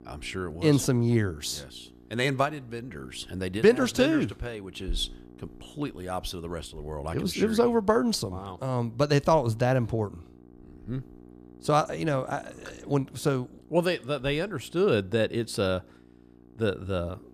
I'm sure it was. In some years. Yes. And they invited vendors. And they did vendors vendors to pay, which is completely opposite of the rest of the world. I it, was, it was overburdensome. You know. Wow. Um, but they thought it was that important. Mm-hmm. So I, you know, I, when so well they they understood that it's a the the